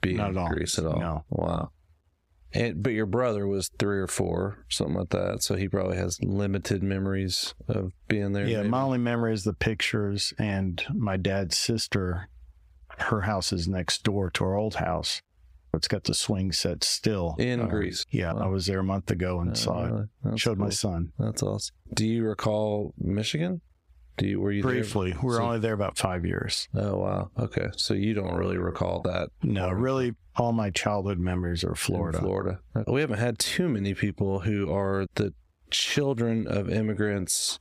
being in Greece at all? No. Wow. And, but your brother was three or four, something like that. So he probably has limited memories of being there. Yeah, my only memory is the pictures and my dad's sister. Her house is next door to our old house. It's got the swing set still in um, Greece. Yeah, wow. I was there a month ago and yeah, saw it. Really. Showed cool. my son. That's awesome. Do you recall Michigan? Do you were you briefly? There? We we're so, only there about five years. Oh wow. Okay, so you don't really recall that. No, really. All my childhood memories are Florida. In Florida. We haven't had too many people who are the children of immigrants